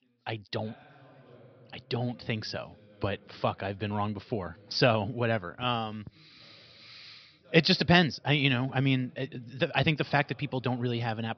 i i don't I don't think so, but fuck I've been wrong before so whatever um it just depends i you know i mean I think the fact that people don't really have an